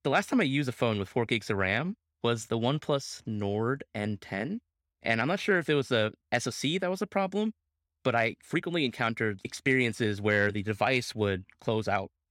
The last time I used a phone with four gigs of RAM was the OnePlus Nord N10. And I'm not sure if it was the SoC that was a problem, but I frequently encountered experiences where the device would close out